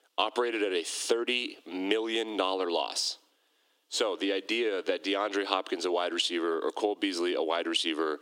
operated at a $30 million loss so the idea that deandre hopkins a wide receiver or cole beasley a wide receiver